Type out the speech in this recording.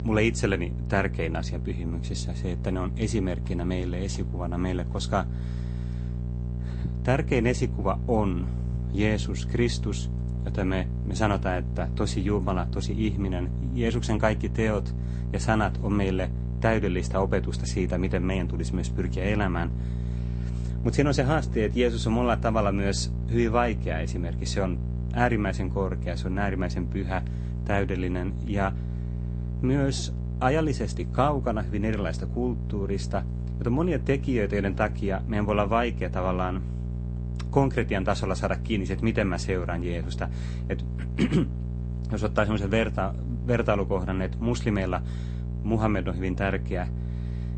mulle itselleni tärkein asia pyhimyksissä, se, että ne on esimerkkinä meille, esikuvana meille. Koska tärkein esikuva on Jeesus, Kristus, jota me, me sanotaan, että tosi Jumala, tosi ihminen, Jeesuksen kaikki teot ja sanat on meille täydellistä opetusta siitä, miten meidän tulisi myös pyrkiä elämään. Mutta siinä on se haaste, että Jeesus on mulla tavalla myös hyvin vaikea esimerkki. Se on äärimmäisen korkea, se on äärimmäisen pyhä, täydellinen ja myös ajallisesti kaukana hyvin erilaista kulttuurista. Ja on monia tekijöitä, joiden takia meidän voi olla vaikea tavallaan konkretian tasolla saada kiinni, että miten mä seuraan Jeesusta. Et jos ottaa sellaisen verta, vertailukohdan, että muslimeilla Muhammed on hyvin tärkeä,